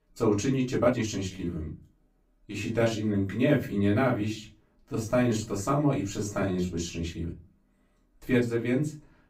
co uczyni cię bardziej szczęśliwym. Jeśli dasz innym gniew i nienawiść, dostaniesz to, to samo i przestaniesz być szczęśliwy. Twierdzę więc,